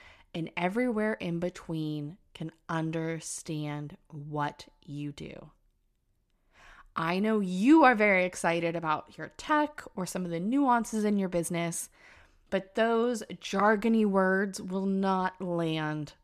and everywhere in between can understand what you do. I know you are very excited about your tech or some of the nuances in your business, but those jargony words will not land